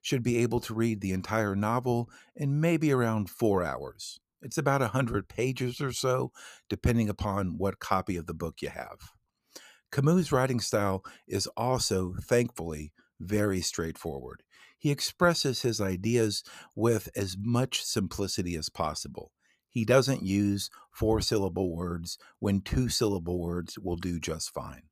should be able to read the entire novel in maybe around four hours it's about a hundred pages or so depending upon what copy of the book you have. camus' writing style is also thankfully very straightforward he expresses his ideas with as much simplicity as possible he doesn't use four syllable words when two syllable words will do just fine.